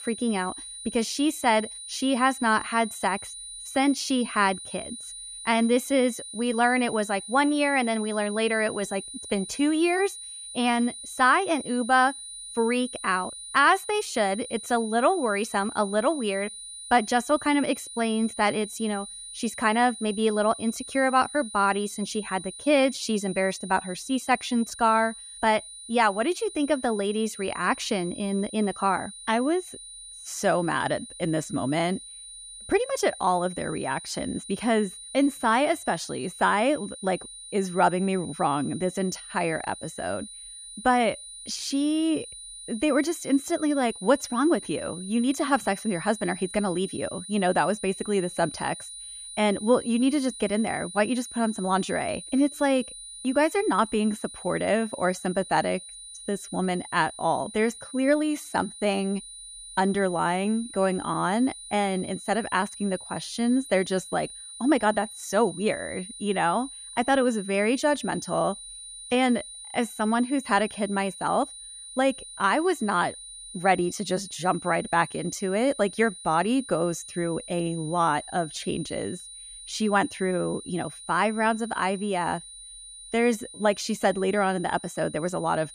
freaking out because she said she has not had sex since she had kids and this is we learn it was like one year and then we learn later it was like it's been two years and Sai and uba freak out as they should it's a little worrisome a little weird but Jessel kind of explains that it's you know she's kind of maybe a little insecure about her body since she had the kids she's embarrassed about her c section scar but yeah what did you think of the lady's reaction in in the car i was so mad at, in this moment pretty much at all of their reactions because in Sai especially Sai like is rubbing me wrong this entire episode but she they were just instantly like what's wrong with you you need to have sex with your husband or he's going to leave you you know that was basically the subtext and well you need to just get in there why don't you just put on some lingerie and it's like you guys are not being supportive or sympathetic to this woman at all there's clearly something Underlying going on. And instead of asking the questions, they're just like, oh my God, that's so weird. You know, I thought it was very judgmental. And as someone who's had a kid myself, like I was not ready to just jump right back into it. Like your body goes through a lot of changes. She went through, you know, five rounds of IVF. There's like she said later on in the episode, there was a lot of